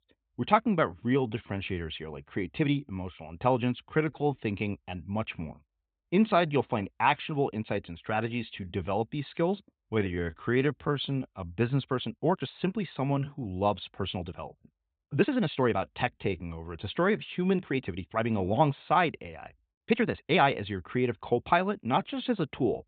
We're talking about real differentiators here like creativity, emotional intelligence, critical thinking, and much more. Inside, you'll find actionable insights and strategies to develop these skills, whether you're a creative person, a business person, or just simply someone who loves personal development. This isn't a story about tech taking over. It's a story of human creativity thriving alongside AI. Picture this AI as your creative co pilot, not just as a tool,